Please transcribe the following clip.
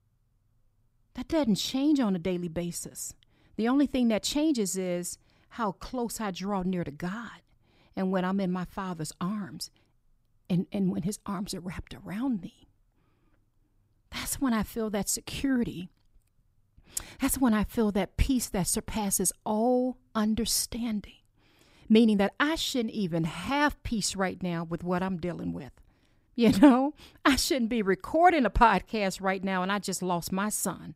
that doesn't change on a daily basis the only thing that changes is how close i draw near to god and when i'm in my father's arms and and when his arms are wrapped around me that's when i feel that security that's when i feel that peace that surpasses all understanding meaning that i shouldn't even have peace right now with what i'm dealing with you know i shouldn't be recording a podcast right now and i just lost my son